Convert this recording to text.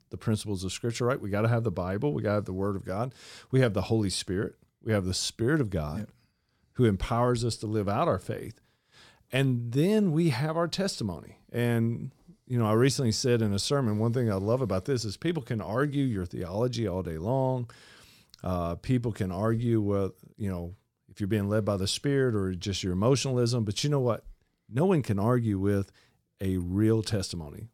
the principles of scripture, right? We got to have the Bible. We got to have the Word of God. We have the Holy Spirit. We have the Spirit of God yeah. who empowers us to live out our faith. And then we have our testimony. And, you know, I recently said in a sermon, one thing I love about this is people can argue your theology all day long. Uh, people can argue with, you know, if you're being led by the Spirit or just your emotionalism. But you know what? No one can argue with, a real testimony